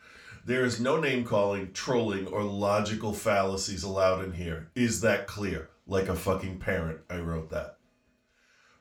There is no name calling, trolling, or logical fallacies allowed in here. Is that clear? Like a fucking parent, I wrote that.